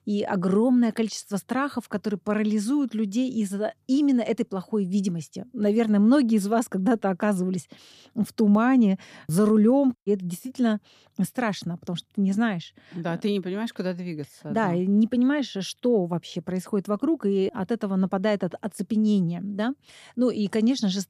И огромное количество страхов, которые парализуют людей из-за именно этой плохой видимости. Наверное, многие из вас когда-то оказывались в тумане за рулем. И это действительно страшно, потому что ты не знаешь. Да, ты не понимаешь, куда двигаться. Да, да. и не понимаешь, что вообще происходит вокруг, и от этого нападает от оцепенения. Да? Ну и, конечно же, с